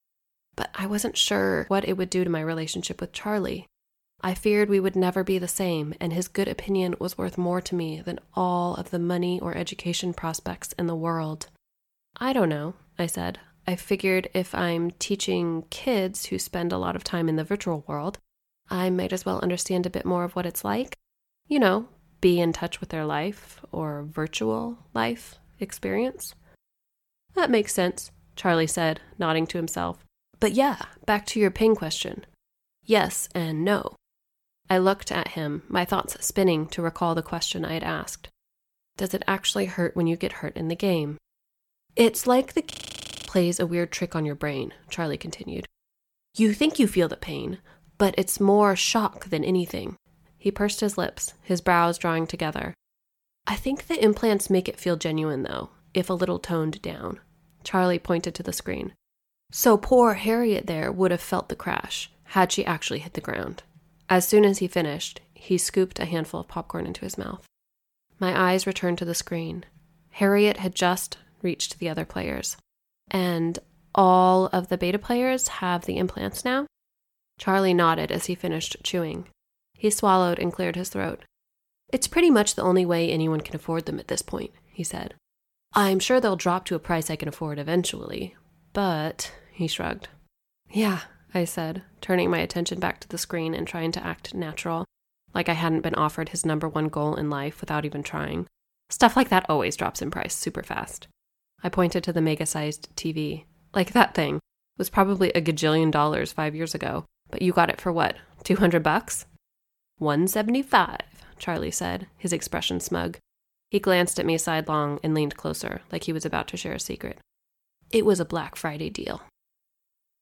but i wasn't sure what it would do to my relationship with charlie i feared we would never be the same and his good opinion was worth more to me than all of the money or education prospects in the world. i don't know i said i figured if i'm teaching kids who spend a lot of time in the virtual world i might as well understand a bit more of what it's like you know. Be in touch with their life or virtual life experience? That makes sense, Charlie said, nodding to himself. But yeah, back to your pain question. Yes and no. I looked at him, my thoughts spinning to recall the question I had asked Does it actually hurt when you get hurt in the game? It's like the game plays a weird trick on your brain, Charlie continued. You think you feel the pain, but it's more shock than anything. He pursed his lips, his brows drawing together. I think the implants make it feel genuine, though, if a little toned down. Charlie pointed to the screen. So poor Harriet there would have felt the crash, had she actually hit the ground. As soon as he finished, he scooped a handful of popcorn into his mouth. My eyes returned to the screen. Harriet had just reached the other players. And all of the beta players have the implants now? Charlie nodded as he finished chewing. He swallowed and cleared his throat. "It's pretty much the only way anyone can afford them at this point," he said. "I'm sure they'll drop to a price I can afford eventually, but," he shrugged. "Yeah," I said, turning my attention back to the screen and trying to act natural, like I hadn't been offered his number one goal in life without even trying. "Stuff like that always drops in price super fast." I pointed to the mega-sized TV. "Like that thing it was probably a gajillion dollars 5 years ago, but you got it for what? 200 bucks." 175, Charlie said, his expression smug. He glanced at me sidelong and leaned closer, like he was about to share a secret. It was a Black Friday deal.